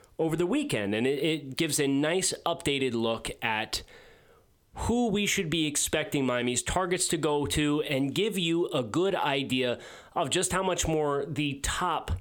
over the weekend and it, it gives a nice updated look at who we should be expecting Miami's targets to go to, and give you a good idea of just how much more the top